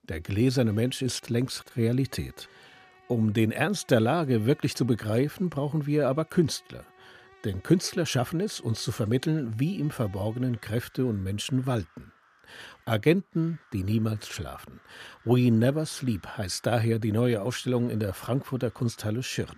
Der gläserne Mensch ist längst Realität. Um den Ernst der Lage wirklich zu begreifen, brauchen wir aber Künstler. Denn Künstler schaffen es, uns zu vermitteln, wie im Verborgenen Kräfte und Menschen walten. Agenten, die niemals schlafen. We Never Sleep heißt daher die neue Ausstellung in der Frankfurter Kunsthalle